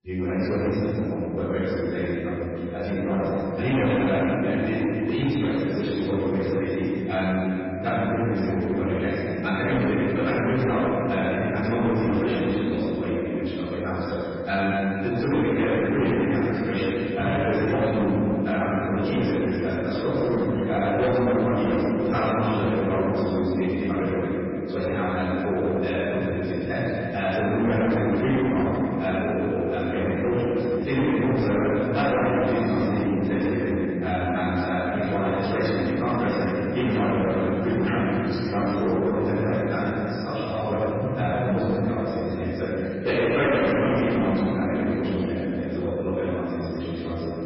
who uh, used to work for Hintzer in Former One and worked very closely with Mercedes and a number of uh, teams and drivers. And he said, uh, you know, the the heat stress, which is your body, the way it dissipates heat, um, that's one of the big things that you're you're working against. And everybody's different, but that can really start uh, to impact along with the dehydration, which is the loss of the weight that you mentioned, up to eight pounds or so. Um, the, the two of those things together can really impact concentration uh, mm-hmm. because the optimum, uh, I'm going to have to work in kilos here because uh, that's what I was talking to him in. Uh, one to 1.5 kilos is about as much as a F1 driver wants to lose in dehydrate or, you know, kind of sweating it out um, before their cognitive ability is impaired. Uh, so when you're going up to 3.5 uh, or, or um, yeah, or maybe four kilos, it's significantly more. So, um, that's why I think we do sometimes see mistakes creep in, um, and uh, I think it's why at this race, you know, you, you can't underestimate even a driver kind of cruising around just trying to score a point in tenth place. That is such a hard workout. Mm-hmm. Uh, often, more so if you're in a car that's yeah misbehaving. So, yeah, it's it's very impressive. And I mean, to keep in mind uh, for anybody who's watching this weekend that uh, yeah, there's a lot a lot going on behind the scenes to make sure these drivers are in